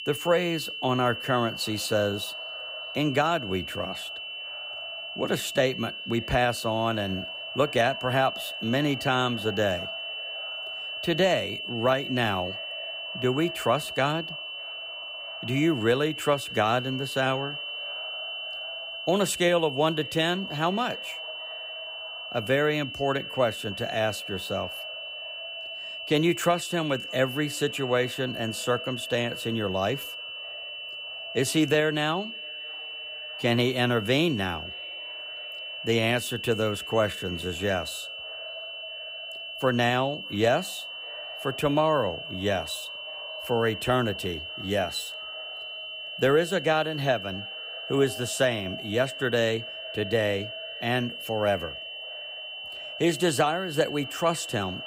The phrase on our currency says, in God we trust. What a statement we pass on and look at perhaps many times a day. Today, right now, do we trust God? Do you really trust God in this hour? On a scale of one to ten, how much? A very important question to ask yourself. Can you trust him with every situation and circumstance in your life? Is he there now? Can he intervene now? The answer to those questions is yes. For now, yes. For tomorrow, yes. For eternity, yes. There is a God in heaven who is the same yesterday today and forever his desire is that we trust him